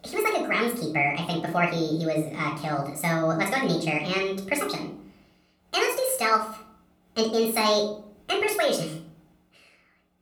he, he was like a groundskeeper. I think before he he was uh, killed. So let's go with nature and perception. And let's do stealth and insight and persuasion